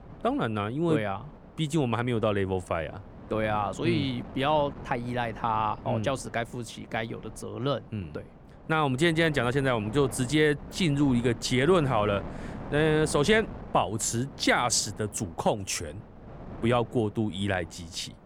。当然啦、啊，因为啊，毕竟我们还没有到 level five 啊，对啊，所以不要太依赖他、嗯、哦，驾驶该负起该有的责任，嗯，对。那我们今天既讲到现在，我们就直接进入一个结论好了。嗯、呃，首先保持驾驶的主控权，不要过度依赖机器